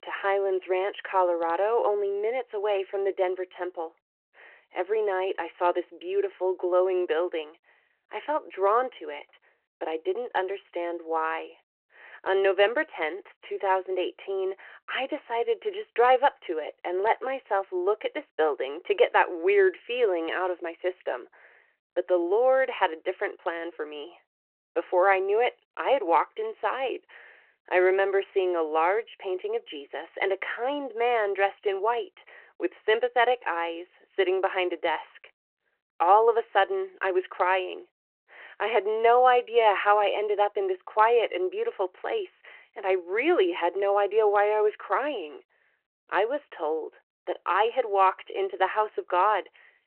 to Highlands Ranch, Colorado, only minutes away from the Denver Temple. Every night I saw this beautiful, glowing building. I felt drawn to it, but I didn't understand why. On November 10th, 2018, I decided to just drive up to it and let myself look at this building to get that weird feeling out of my system. But the Lord had a different plan for me. Before I knew it, I had walked inside. I remember seeing a large painting of Jesus and a kind man dressed in white with sympathetic eyes sitting behind a desk. All of a sudden, I was crying. I had no idea how I ended up in this quiet and beautiful place, and I really had no idea why I was crying. I was told that I had walked into the house of God